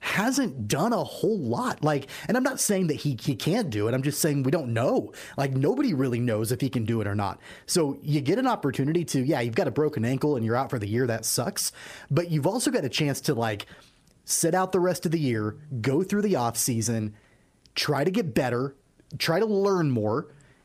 hasn't done a whole lot like and i'm not saying that he, he can't do it i'm just saying we don't know like nobody really knows if he can do it or not so you get an opportunity to yeah you've got a broken ankle and you're out for the year that sucks but you've also got a chance to like sit out the rest of the year go through the off season try to get better try to learn more